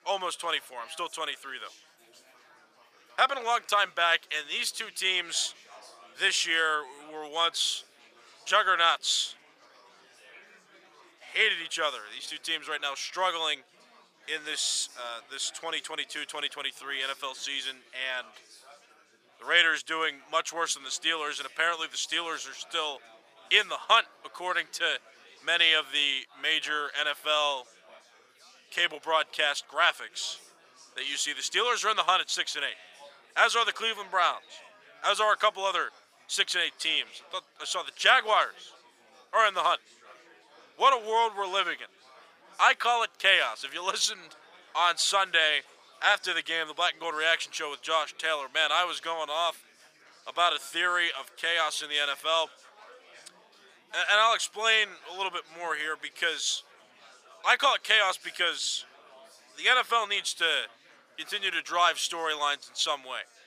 almost twenty-four. I'm still twenty-three though. Happened a long time back, and these two teams this year were once juggernauts. Hated each other. These two teams right now struggling in this uh this 2022, 2023 NFL season, and the Raiders doing much worse than the Steelers. And apparently the Steelers are still in the hunt, according to many of the major NFL cable broadcast graphics that you see. The Steelers are in the hunt at six and eight. As are the Cleveland Browns, as are a couple other six and eight teams. I thought I saw the Jaguars are in the hunt. What a world we're living in. I call it chaos. If you listened on Sunday after the game, the black and gold reaction show with Josh Taylor, man, I was going off about a theory of chaos in the NFL. And I'll explain a little bit more here because I call it chaos because the NFL needs to continue to drive storylines in some way.